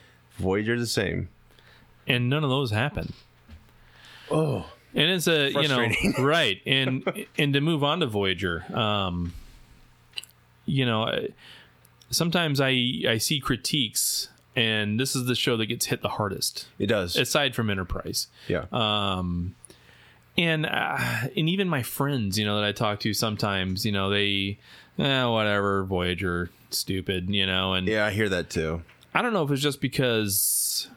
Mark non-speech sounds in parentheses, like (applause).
voyager the same and none of those happened oh and it's a you know right and (laughs) and to move on to Voyager, um, you know, I, sometimes I I see critiques and this is the show that gets hit the hardest. It does, aside from Enterprise. Yeah. Um, and uh, and even my friends, you know, that I talk to, sometimes, you know, they, eh, whatever Voyager, stupid, you know, and yeah, I hear that too. I don't know if it's just because,